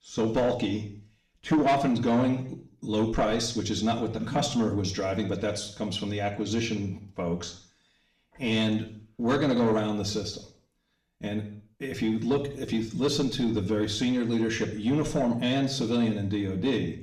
so bulky, too often going. Low price, which is not what the mm-hmm. customer was driving, but that comes from the acquisition folks, and we're going to go around the system. And if you look, if you listen to the very senior leadership, uniform and civilian in DoD,